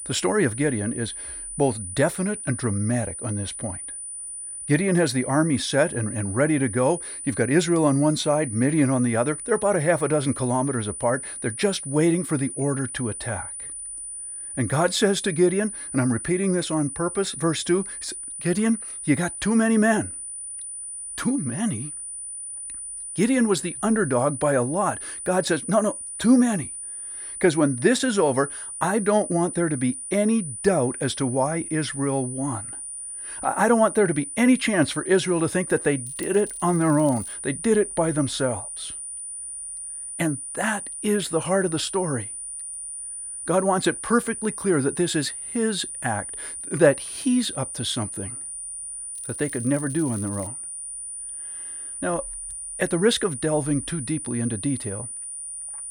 The story of Gideon is both definite and dramatic on this point. Gideon has the army set and ready to go. You've got Israel on one side, Midian on the other. They're about a half a dozen kilometers apart. They're just waiting for the order to attack. And God says to Gideon, and I'm repeating this on purpose, verse 2 Gideon, you got too many men. Too many? Gideon was the underdog by a lot. God says, No, no, too many. Because when this is over, I don't want there to be any doubt as to why Israel won. I don't want there to be any chance for Israel to think that they did it on their own. They did it by themselves. And that is the heart of the story. God wants it perfectly clear that this is His act, that He's up to something that they could never do on their own. Now, at the risk of delving too deeply into detail,